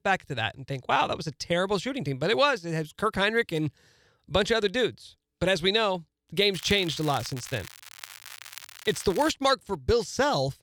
back to that and think, wow, that was a terrible shooting team, but it was it had Kirk Heinrich and a bunch of other dudes. but as we know, the game's changed a lot since then. It's the worst mark for Bill Self